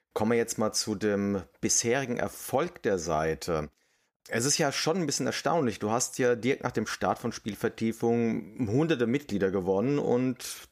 kommen wir jetzt mal zu dem bisherigen Erfolg der Seite. Es ist ja schon ein bisschen erstaunlich. Du hast ja direkt nach dem Start von Spielvertiefung hunderte Mitglieder gewonnen. Und